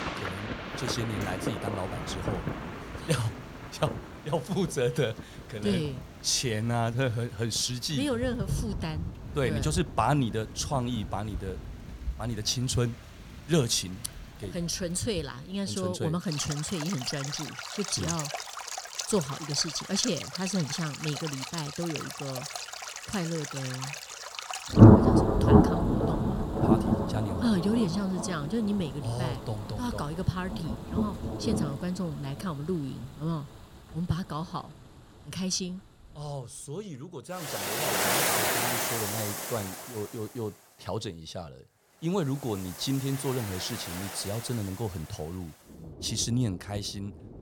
可能这些年来自己当老板之后要 要，要要要负责的可能钱啊，它 很很实际，没有任何负担。对,對你就是把你的创意，把你的把你的青春热情給，很纯粹啦。应该说我们很纯粹，也很专注，就只要做好一个事情。而且它是很像每个礼拜都有一个快乐的。这个叫什么团康活动吗？Party 嘉年华，呃，有点像是这样，就是你每个礼拜、oh, 都要搞一个 Party，然后现场的观众来看我们露营，有不有？我们把它搞好，很开心哦。Oh, 所以如果这样讲的话，我要把我刚刚说的那一段又又又调整一下了，因为如果你今天做任何事情，你只要真的能够很投入、嗯，其实你很开心